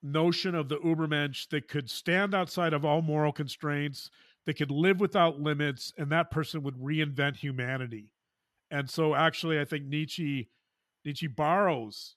notion of the ubermensch that could stand outside of all moral constraints that could live without limits and that person would reinvent humanity and so actually i think nietzsche nietzsche borrows